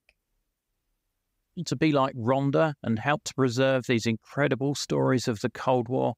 To be like Rhonda and help to preserve these incredible stories of the Cold War.